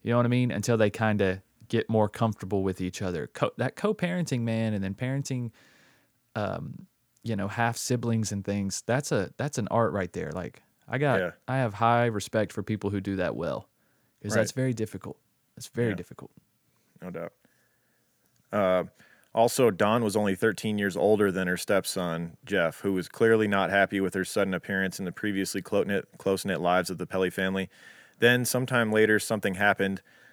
You know what I mean? Until they kind of get more comfortable with each other. Co- that co-parenting, man, and then parenting, um, you know, half siblings and things. That's a that's an art right there. Like I got yeah. I have high respect for people who do that well, because right. that's very difficult. It's very yeah. difficult. No doubt. Uh, also, Don was only 13 years older than her stepson, Jeff, who was clearly not happy with her sudden appearance in the previously close knit close-knit lives of the Pelly family. Then, sometime later, something happened